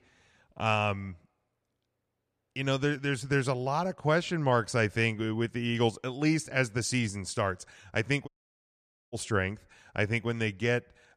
um you know there, there's there's a lot of question marks i think with the eagles at least as the season starts i think when full strength i think when they get